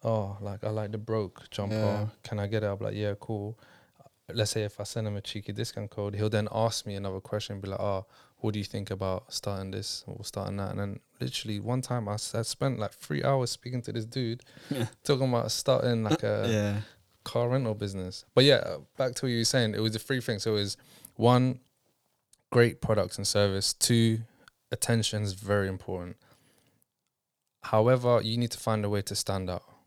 oh, like, I like the broke jumper. Yeah. Oh, can I get it? I'll be like, yeah, cool. Let's say if I send him a cheeky discount code, he'll then ask me another question, and be like, oh, what do you think about starting this or starting that? And then literally, one time I spent like three hours speaking to this dude, yeah. talking about starting like a. Yeah. Car rental business, but yeah, back to what you were saying, it was the three things. So it was one, great products and service. Two, attention is very important. However, you need to find a way to stand out.